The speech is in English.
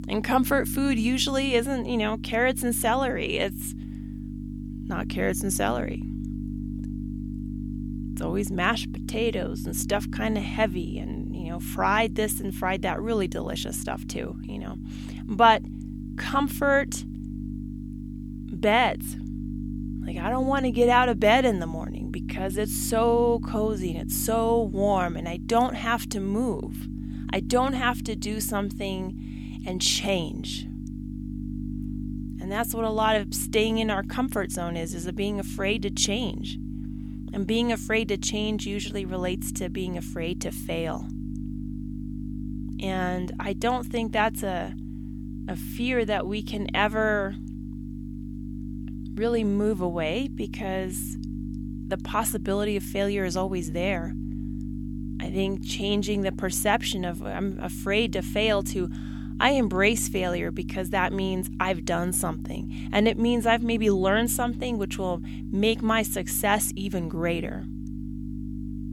and comfort food usually isn't, you know, carrots and celery. It's not carrots and celery. It's always mashed potatoes and stuff kind of heavy and, you know, fried this and fried that really delicious stuff, too, you know. But comfort beds. Like, I don't want to get out of bed in the morning because it's so cozy and it's so warm and I don't have to move. I don't have to do something and change. And that's what a lot of staying in our comfort zone is, is being afraid to change. And being afraid to change usually relates to being afraid to fail. And I don't think that's a, a fear that we can ever really move away because the possibility of failure is always there. I think changing the perception of I'm afraid to fail to I embrace failure because that means I've done something and it means I've maybe learned something which will make my success even greater.